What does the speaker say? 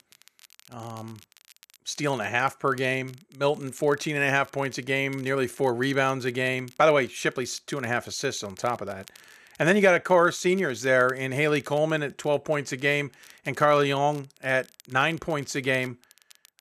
Um, Stealing a half per game. Milton, 14 and a half points a game, nearly four rebounds a game. By the way, Shipley's two and a half assists on top of that. And then you got a core seniors there in Haley Coleman at 12 points a game and Carly Young at nine points a game.